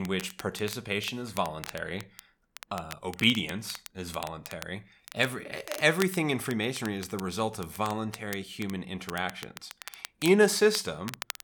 which participation is voluntary. Uh, obedience is voluntary. Every, everything in freemasonry is the result of voluntary human interactions. in a system